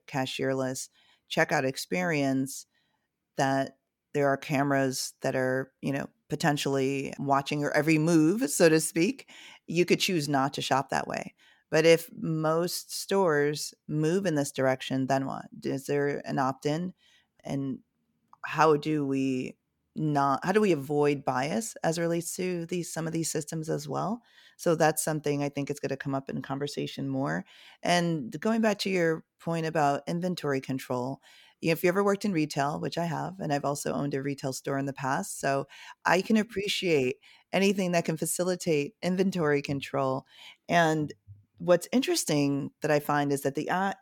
cashierless checkout experience that there are cameras that are, you know, potentially watching your every move, so to speak, you could choose not to shop that way. But if most stores move in this direction, then what? Is there an opt-in? And how do we not how do we avoid bias as it relates to these some of these systems as well? So that's something I think is going to come up in conversation more. And going back to your point about inventory control. If you've ever worked in retail, which I have, and I've also owned a retail store in the past, so I can appreciate anything that can facilitate inventory control. And what's interesting that I find is that the AI,